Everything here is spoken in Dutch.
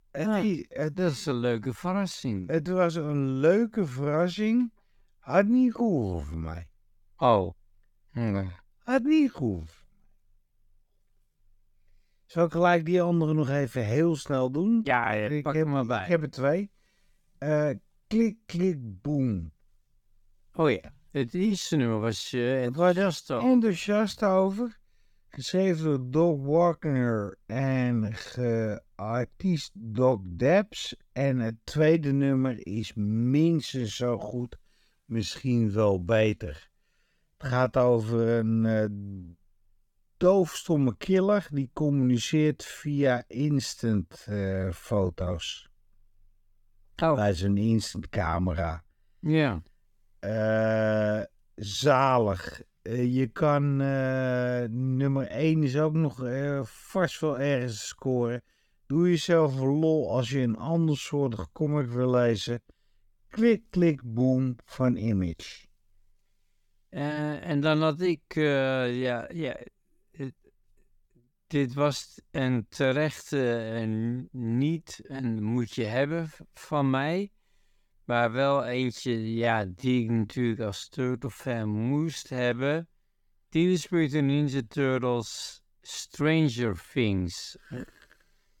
Ja, dat is een leuke verrassing. Het was een leuke verrassing. Had niet gehoeven van mij. Oh. Hm. Had niet gehoeven zal ik gelijk die andere nog even heel snel doen? Ja, ja hem maar bij. Ik heb er twee. Uh, klik, klik, boem. Oh ja, het eerste nummer was je uh, enthousiast over? Enthousiast over. Geschreven door Doc Wagner en artiest Doc Depps. En het tweede nummer is minstens zo goed, misschien wel beter. Het gaat over een uh, doofstomme killer die communiceert via instantfoto's. Uh, oh. Bij zijn instantcamera. Ja. Uh, zalig. Uh, je kan, uh, nummer één is ook nog uh, vast wel ergens te scoren. Doe jezelf een lol als je een ander soort comic wil lezen. Klik, klik, boom, van image. Uh, en dan had ik, uh, ja, ja, dit was een terechte, een, niet en moet je hebben van mij. Maar wel eentje, ja, die ik natuurlijk als Turtle fan moest hebben. Dinsmitter Ninja Turtles Stranger Things.